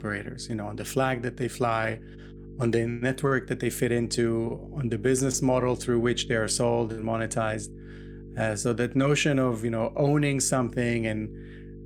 you know on the flag that they fly on the network that they fit into on the business model through which they are sold and monetized uh, so that notion of you know owning something and